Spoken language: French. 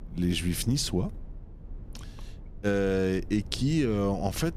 les juifs niçois, euh, et qui euh, en fait